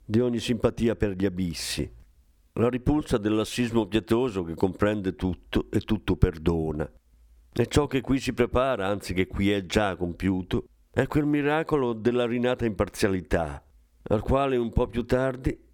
di ogni simpatia per gli abissi, la ripulsa del lassismo pietoso che comprende tutto e tutto perdona. E ciò che qui si prepara, anzi che qui è già compiuto, è quel miracolo della rinata imparzialità, al quale un po' più tardi,